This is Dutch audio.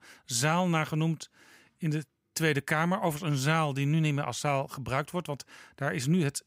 zaal naar genoemd in de Tweede Kamer. Overigens een zaal die nu niet meer als zaal gebruikt wordt, want daar is nu het